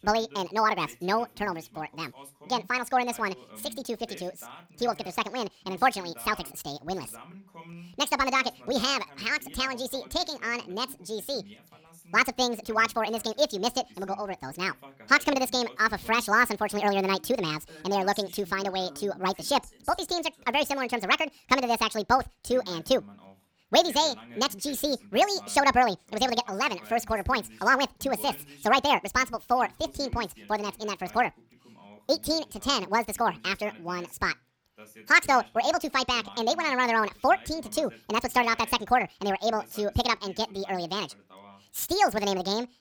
Bully, and no autographs, no turnovers for them. Again, final score in this one 62 52. T Wolves get their second win, and unfortunately, Celtics stay winless. Next up on the docket, we have Hawks Talon GC taking on Nets GC. Lots of things to watch for in this game if you missed it, and we'll go over those now. Hawks come into this game off a fresh loss, unfortunately, earlier in the night to the Mavs. And they are looking to find a way to right the ship. Both these teams are, are very similar in terms of record. Come into this, actually, both 2-2. Two and two. Wavy Zay, Nets GC, really showed up early. It was able to get 11 first quarter points, along with 2 assists. So right there, responsible for 15 points for the Nets in that first quarter. 18 to 10 was the score after one spot. Hawks, though, were able to fight back and they went on a run of their own 14 to 2. And that's what started off that second quarter. And they were able to pick it up and get the early advantage. Steals were the name of the game